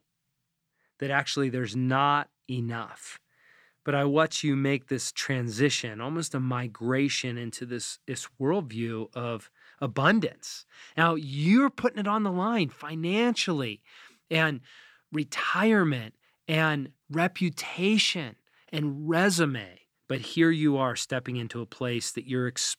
that actually there's not enough. But I watch you make this transition, almost a migration into this, this worldview of abundance. Now you're putting it on the line financially, and retirement, and reputation. And resume, but here you are stepping into a place that you're